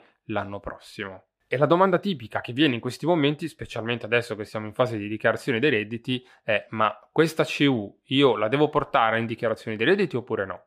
l'anno prossimo. E la domanda tipica che viene in questi momenti, specialmente adesso che siamo in fase di dichiarazione dei redditi, è: Ma questa CU io la devo portare in dichiarazione dei redditi oppure no?